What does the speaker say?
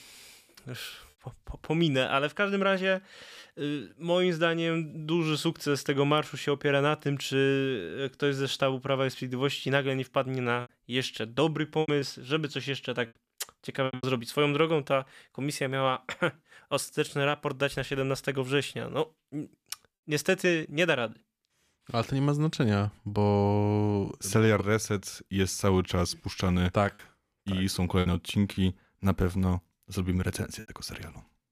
P- pominę, ale w każdym razie y, moim zdaniem duży sukces tego marszu się opiera na tym, czy ktoś ze sztabu prawa i sprawiedliwości nagle nie wpadnie na jeszcze dobry pomysł, żeby coś jeszcze tak ciekawego zrobić. Swoją drogą ta komisja miała y, ostateczny raport dać na 17 września. No, n- n- niestety nie da rady. Ale to nie ma znaczenia, bo serial Reset jest cały czas puszczany. Tak, i są kolejne odcinki, na pewno. Zrobimy recenzję tego serialu.